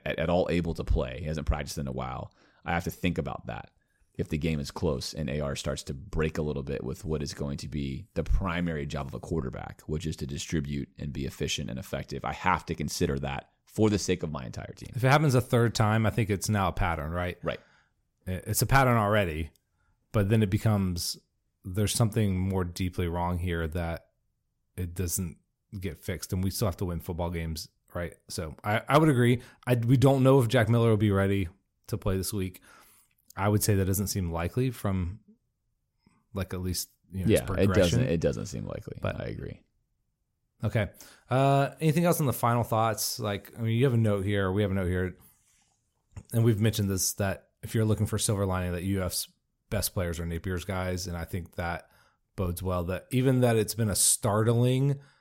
at, at all able to play he hasn't practiced in a while i have to think about that if the game is close and AR starts to break a little bit with what is going to be the primary job of a quarterback, which is to distribute and be efficient and effective, I have to consider that for the sake of my entire team. If it happens a third time, I think it's now a pattern, right? Right. It's a pattern already, but then it becomes there's something more deeply wrong here that it doesn't get fixed and we still have to win football games, right? So I, I would agree. I, we don't know if Jack Miller will be ready to play this week. I would say that doesn't seem likely from, like at least you know, yeah. Progression. It doesn't. It doesn't seem likely. But I agree. Okay. Uh, anything else on the final thoughts? Like I mean, you have a note here. We have a note here, and we've mentioned this that if you're looking for silver lining, that UF's best players are Napier's guys, and I think that bodes well. That even that it's been a startling